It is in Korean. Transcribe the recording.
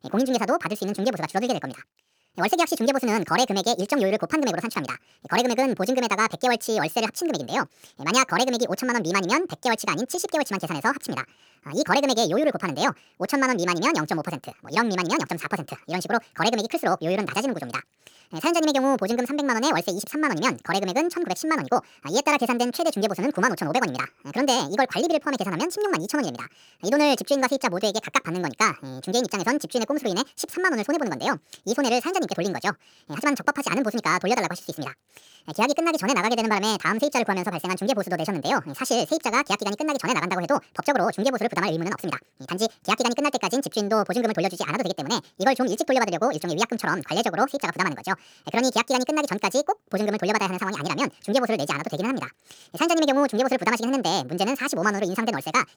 공인중개사도 받을 수 있는 중개보수가 줄어들게 될 겁니다. 월세 계약 시 중개보수는 거래 금액의 일정 요율을 곱한 금액으로 산출합니다. 거래금액은 보증금에다가 100개월치 월세를 합친 금액인데요. 만약 거래금액이 5천만원 미만이면 100개월치가 아닌 70개월치만 계산해서 합칩니다. 이 거래금액의 요율을 곱하는데요. 5천만원 미만이면 0.5%, 뭐 1억 미만이면 0.4%, 이런 식으로 거래금액이 클수록 요율은 낮아지는 구조입니다. 사연자님의 경우 보증금 300만원에 월세 23만원이면 거래금액은 1910만원이고 이에 따라 계산된 최대 중개보수는 95500원입니다. 그런데 이걸 관리비를 포함해 계산하면 16만2천원이 됩니다. 이 돈을 집주인과 세입자 모두에게 각각 받는 거니까 중개인 입장에선 집주인의 꼼수로 인해 13만원을 손해보는 건데요. 이 손해를 사연자님께 돌린 거죠. 하지만 적법하지 않은 보수니까 돌려달라고 하실 수 있습니다. 계약이 끝나기 전에 나가게 되는 바람에 다음 세입자를 구하면서 발생한 중개 보수도 내셨는데요. 사실 세입자가 계약 기간이 끝나기 전에 나간다고 해도 법적으로 중개 보수를 부담할 의무는 없습니다. 단지 계약 기간이 끝날 때까지는 집주인도 보증금을 돌려주지 않아도 되기 때문에 이걸 좀 일찍 돌려받으려고 일종의 위약금처럼 관례적으로 세입자가 부담하는 거죠. 그러니 계약 기간이 끝나기 전까지 꼭 보증금을 돌려받아야 하는 상황이 아니라면 중개 보수를 내지 않아도 되기는 합니다. 사연자님의 경우 중개보수를 부담하시긴 했는데 문제는 45만원으로 인상된 월세가